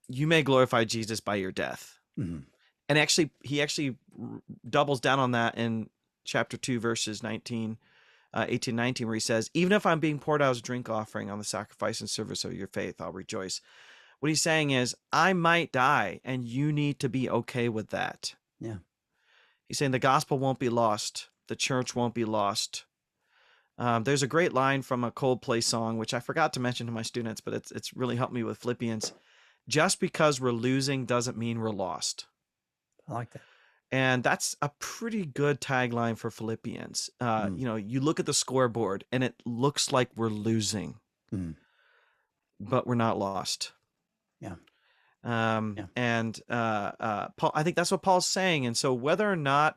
you may glorify Jesus by your death. Mm-hmm. And actually, he actually doubles down on that in chapter 2, verses 19, uh, 18, and 19, where he says, Even if I'm being poured out as a drink offering on the sacrifice and service of your faith, I'll rejoice. What he's saying is, I might die, and you need to be okay with that. Yeah. He's saying the gospel won't be lost. The church won't be lost. Um, there's a great line from a Coldplay song, which I forgot to mention to my students, but it's, it's really helped me with Philippians. Just because we're losing doesn't mean we're lost. I like that. And that's a pretty good tagline for Philippians. Uh, mm. You know, you look at the scoreboard, and it looks like we're losing, mm. but we're not lost. Yeah. Um, yeah and uh, uh, paul i think that's what paul's saying and so whether or not